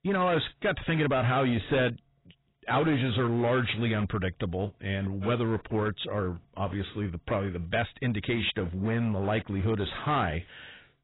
you know, i was got to thinking about how you said, outages are largely unpredictable and weather reports are obviously the probably the best indication of when the likelihood is high